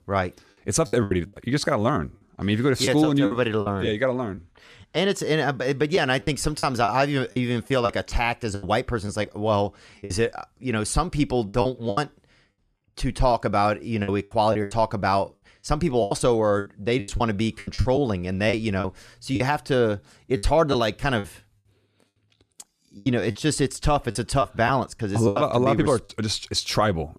right, it's up to everybody. You just got to learn. I mean, if you go to school, yeah, it's up and you to everybody to learn. Yeah, you got to learn. And it's and, but, but yeah, and I think sometimes I, I even feel like attacked as a white person. It's like, well, is it you know? Some people don't want to talk about you know equality or talk about some people also are, they just want to be controlling and they you know. So you have to. It's hard to like kind of. You know, it's just it's tough. It's a tough balance because a lot of a leave. lot of people are just it's tribal.